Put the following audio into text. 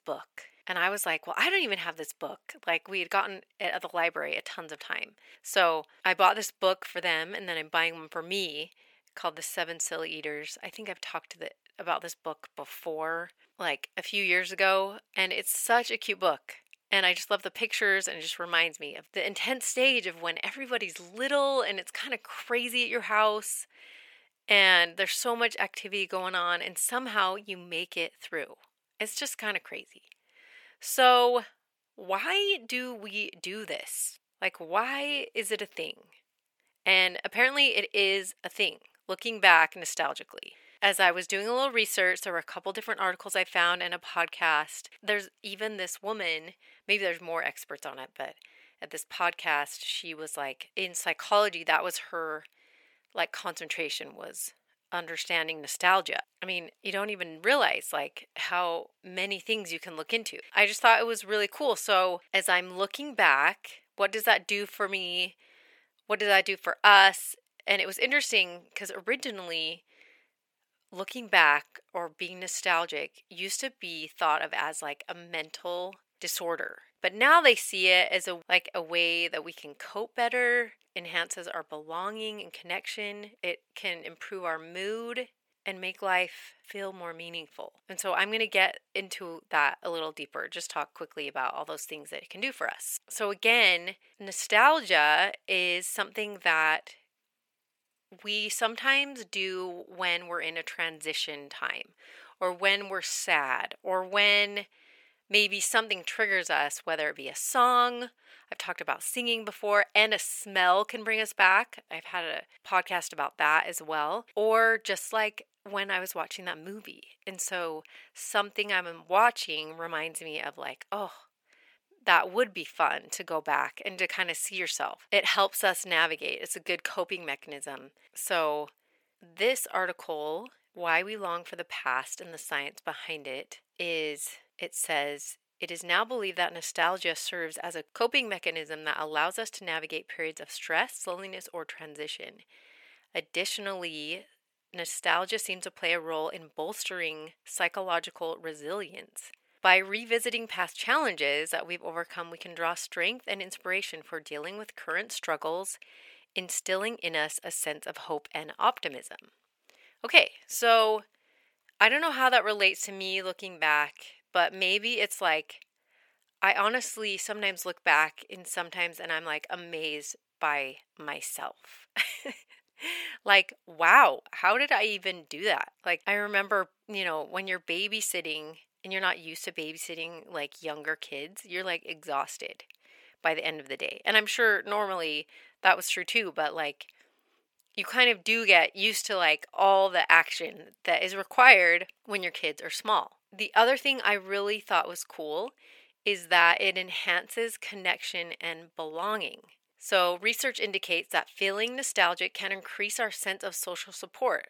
book and i was like well i don't even have this book like we had gotten it at the library a tons of time so i bought this book for them and then i'm buying one for me called the seven silly eaters i think i've talked to the, about this book before like a few years ago and it's such a cute book and I just love the pictures, and it just reminds me of the intense stage of when everybody's little and it's kind of crazy at your house. And there's so much activity going on, and somehow you make it through. It's just kind of crazy. So, why do we do this? Like, why is it a thing? And apparently, it is a thing, looking back nostalgically. As I was doing a little research, there were a couple different articles I found in a podcast. There's even this woman, maybe there's more experts on it, but at this podcast, she was like in psychology, that was her like concentration was understanding nostalgia. I mean, you don't even realize like how many things you can look into. I just thought it was really cool. So as I'm looking back, what does that do for me? What does that do for us? And it was interesting because originally, Looking back or being nostalgic used to be thought of as like a mental disorder. But now they see it as a like a way that we can cope better, enhances our belonging and connection. It can improve our mood and make life feel more meaningful. And so I'm going to get into that a little deeper, just talk quickly about all those things that it can do for us. So again, nostalgia is something that we sometimes do when we're in a transition time or when we're sad or when maybe something triggers us, whether it be a song. I've talked about singing before, and a smell can bring us back. I've had a podcast about that as well. Or just like when I was watching that movie. And so something I'm watching reminds me of, like, oh, that would be fun to go back and to kind of see yourself. It helps us navigate. It's a good coping mechanism. So, this article, Why We Long for the Past and the Science Behind It, is it says it is now believed that nostalgia serves as a coping mechanism that allows us to navigate periods of stress, loneliness, or transition. Additionally, nostalgia seems to play a role in bolstering psychological resilience by revisiting past challenges that we've overcome we can draw strength and inspiration for dealing with current struggles instilling in us a sense of hope and optimism okay so i don't know how that relates to me looking back but maybe it's like i honestly sometimes look back and sometimes and i'm like amazed by myself like wow how did i even do that like i remember you know when you're babysitting and you're not used to babysitting like younger kids, you're like exhausted by the end of the day. And I'm sure normally that was true too, but like you kind of do get used to like all the action that is required when your kids are small. The other thing I really thought was cool is that it enhances connection and belonging. So, research indicates that feeling nostalgic can increase our sense of social support,